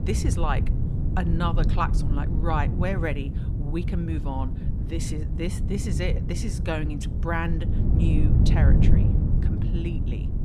This is like another klaxon. Like right, we're ready. We can move on. This is this this is it. This is going into brand new territory completely.